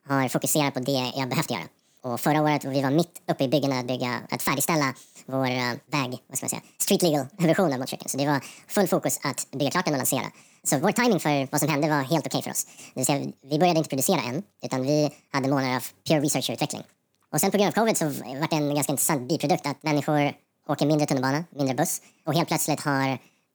har fokuserat på det jag behövt göra och förra året, vi var mitt uppe i byggen att, bygga, att färdigställa vår um, väg... Vad ska man säga? Street legal version av motorcykeln. Så det var full fokus att bygga klart den och lansera. Så vår timing för vad som hände var helt okej okay för oss. Det vill säga, vi började inte producera än, utan vi hade månader av pure och utveckling Och sen på grund av covid så var det en ganska intressant biprodukt att människor Åker mindre tunnelbana, mindre buss och helt plötsligt har